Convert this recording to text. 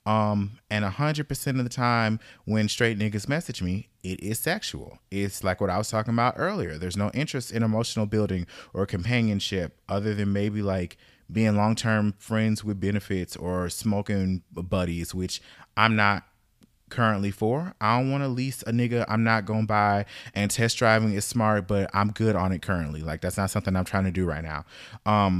um, and 100% of the time when straight niggas message me, it is sexual. It's like what I was talking about earlier. There's no interest in emotional building or companionship other than maybe like being long term friends with benefits or smoking buddies, which I'm not currently for. I don't want to lease a nigga I'm not going by. And test driving is smart, but I'm good on it currently. Like that's not something I'm trying to do right now. Um,